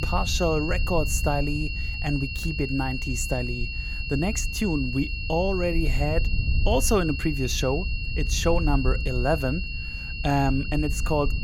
partial record style and we keep it 90 style the next tune we already had also in a previous show it's show number 11 um, and it's called